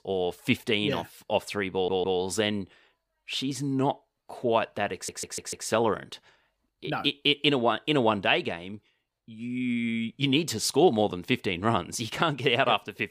or 15 yeah. off, off 3 balls and she's not quite that accelerant no. it, it, in a one, in a one day game you you need to score more than 15 runs you can't get out yeah. after